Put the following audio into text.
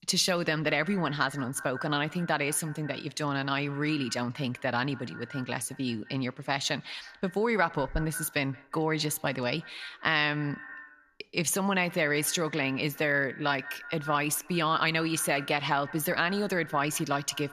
to show them that everyone has an unspoken and I think that is something that you've done and I really don't think that anybody would think less of you in your profession before we wrap up and this has been gorgeous by the way um if someone out there is struggling, is there like advice beyond I know you said, get help. Is there any other advice you'd like to